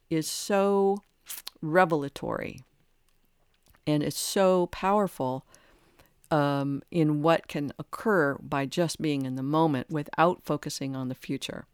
is so revelatory and it's so powerful um, in what can occur by just being in the moment without focusing on the future.